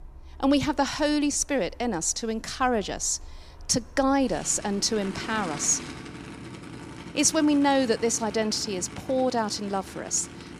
And we have the Holy Spirit in us to encourage us, to guide us, and to empower us. It's when we know that this identity is poured out in love for us